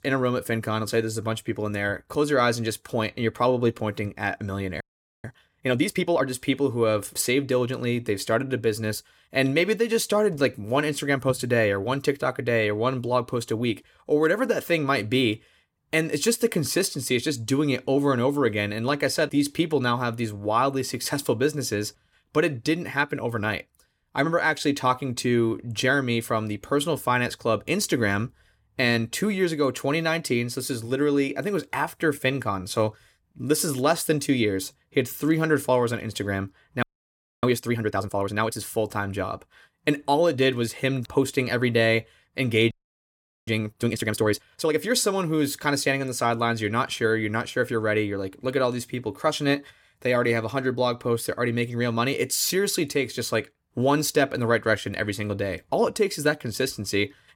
in a room at FinCon. I'll say there's a bunch of people in there, close your eyes and just point, and you're probably pointing at a millionaire. You know, these people are just people who have saved diligently. They've started a business and maybe they just started like one Instagram post a day or one TikTok a day or one blog post a week or whatever that thing might be. And it's just the consistency, it's just doing it over and over again. And like I said, these people now have these wildly successful businesses, but it didn't happen overnight. I remember actually talking to Jeremy from the Personal Finance Club Instagram and two years ago, 2019. So this is literally, I think it was after FinCon. So this is less than two years. he had 300 followers on Instagram. now he has 300,000 followers and now it's his full-time job and all it did was him posting every day, engaging, doing Instagram stories. So like if you're someone who's kind of standing on the sidelines, you're not sure you're not sure if you're ready you're like look at all these people crushing it. they already have a hundred blog posts, they're already making real money. it seriously takes just like one step in the right direction every single day. all it takes is that consistency